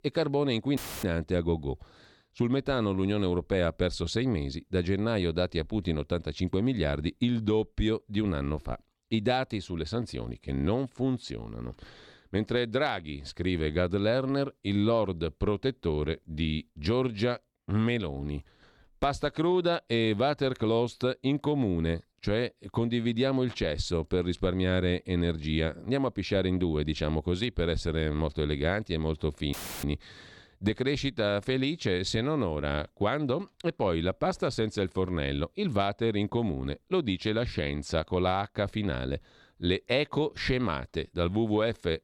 e carbone inquinante a go Sul metano l'Unione Europea ha perso sei mesi, da gennaio dati a Putin 85 miliardi, il doppio di un anno fa. I dati sulle sanzioni che non funzionano. Mentre Draghi, scrive Gad Lerner, il lord protettore di Giorgia Meloni. Pasta cruda e water clost in comune, cioè condividiamo il cesso per risparmiare energia. Andiamo a pisciare in due, diciamo così, per essere molto eleganti e molto fini. Decrescita felice se non ora quando? E poi la pasta senza il fornello, il water in comune, lo dice la scienza con la H finale, le eco scemate. Dal WWF